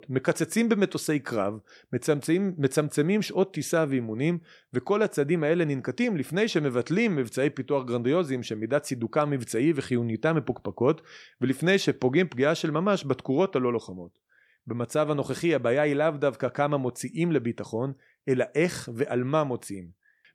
מקצצים במטוסי קרב, מצמצאים, מצמצמים שעות טיסה ואימונים וכל הצעדים האלה ננקטים לפני שמבטלים מבצעי פיתוח גרנדיוזיים שמידת צידוקם מבצעי וחיוניותם מפוקפקות ולפני שפוגעים פגיעה של ממש בתקורות הלא לוחמות. במצב הנוכחי הבעיה היא לאו דווקא כמה מוציאים לביטחון אלא איך ועל מה מוציאים